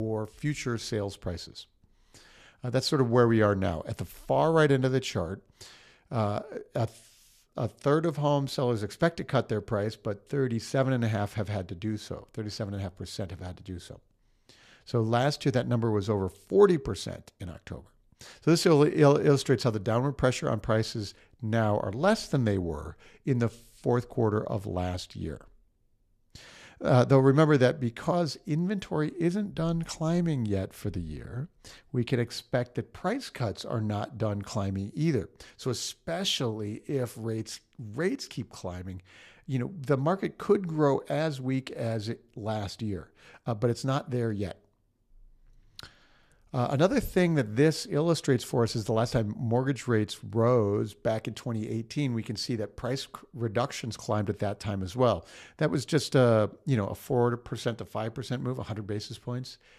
future sales prices. Uh, that's sort of where we are now, at the far right end of the chart. Uh, a, th- a third of home sellers expect to cut their price, but 37.5 have had to do so. 37.5 percent have had to do so. So last year, that number was over 40 percent in October. So this illustrates how the downward pressure on prices now are less than they were in the fourth quarter of last year. Uh, though remember that because inventory isn't done climbing yet for the year, we can expect that price cuts are not done climbing either. So especially if rates, rates keep climbing, you know, the market could grow as weak as last year, uh, but it's not there yet. Uh, another thing that this illustrates for us is the last time mortgage rates rose back in 2018 we can see that price c- reductions climbed at that time as well that was just a you know a 4% to 5% move 100 basis points